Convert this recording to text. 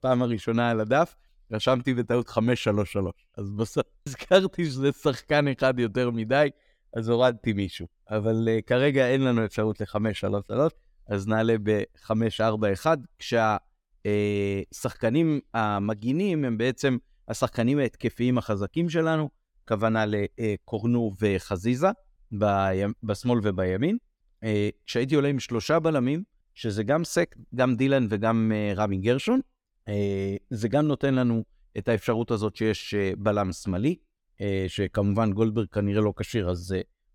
הראשונה על הדף, רשמתי בטעות 533. אז בסוף הזכרתי אז... שזה שחקן אחד יותר מדי, אז הורדתי מישהו. אבל uh, כרגע אין לנו אפשרות לחמש עלות עלות, אז נעלה בחמש, ארבע, אחד, כשהשחקנים uh, המגינים הם בעצם השחקנים ההתקפיים החזקים שלנו, כוונה לקורנו וחזיזה, בשמאל ובימין. כשהייתי uh, עולה עם שלושה בלמים, שזה גם סק, גם דילן וגם uh, רמי גרשון, uh, זה גם נותן לנו את האפשרות הזאת שיש uh, בלם שמאלי, uh, שכמובן גולדברג כנראה לא כשיר, אז uh,